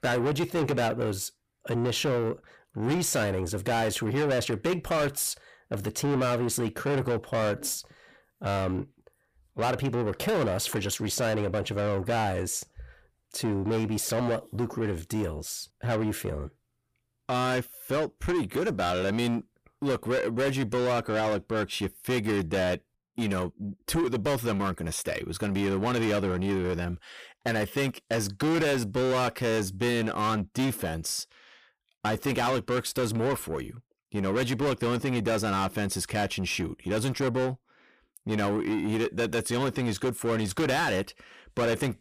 Barry, what'd you think about those initial re signings of guys who were here last year? Big parts of the team, obviously, critical parts. Um, a lot of people were killing us for just re-signing a bunch of our own guys to maybe somewhat lucrative deals. how were you feeling i felt pretty good about it i mean look Re- reggie bullock or alec burks you figured that you know two of the both of them weren't going to stay it was going to be either one or the other or neither of them and i think as good as bullock has been on defense i think alec burks does more for you you know reggie bullock the only thing he does on offense is catch and shoot he doesn't dribble. You know, he, he, that, that's the only thing he's good for, and he's good at it. But I think